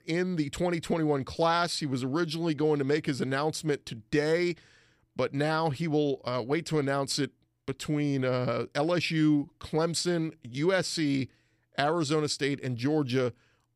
in the 2021 class. He was originally going to make his announcement today, but now he will uh, wait to announce it between uh, LSU, Clemson, USC, Arizona State, and Georgia